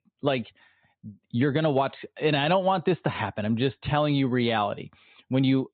like you're gonna watch and I don't want this to happen i'm just telling you reality when you